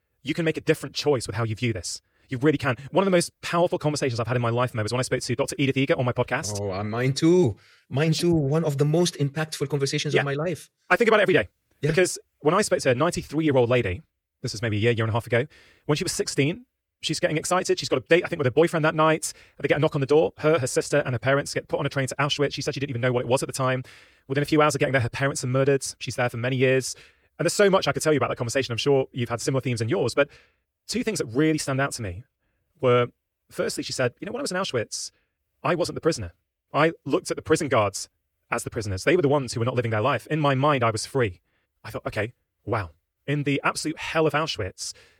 you can make a different choice with how you view this. You really can. One of the most powerful conversations I've had in my life was when I spoke to Dr. Edith Eger on my podcast. Oh, mine too, mine too. One of the most impactful conversations yeah. of my life. I think about it every day yeah. because. When I spoke to a 93-year-old lady this was maybe a year year and a half ago when she was 16 she's getting excited she's got a date I think with her boyfriend that night they get a knock on the door her her sister and her parents get put on a train to Auschwitz she said she didn't even know what it was at the time within a few hours of getting there her parents are murdered she's there for many years and there's so much I could tell you about that conversation I'm sure you've had similar themes in yours but two things that really stand out to me were firstly she said you know when i was in auschwitz i wasn't the prisoner i looked at the prison guards as the prisoners they were the ones who were not living their life in my mind i was free i thought okay wow in the absolute hell of auschwitz